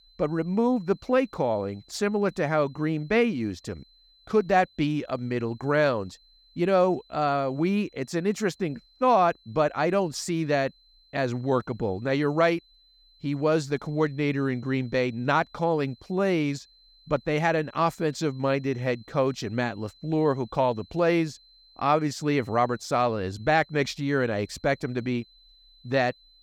but remove the play calling similar to how Green Bay used him? Could that be a middle ground? You know, uh, we—it's an interesting thought, but I don't see that as workable. Now you're right; he was the coordinator in Green Bay, not calling plays, but they had an offensive-minded head coach in Matt Lafleur who called the plays. Obviously, if Robert Sala is back next year, and I expect him to be, that